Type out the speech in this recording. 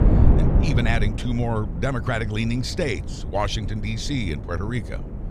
and even adding two more Democratic leaning states, Washington, D.C., and Puerto Rico.